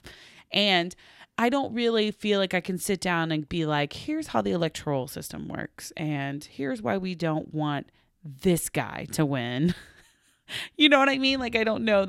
And I don't really feel like I can sit down and be like, here's how the electoral system works. And here's why we don't want this guy to win. You know what I mean? Like, I don't know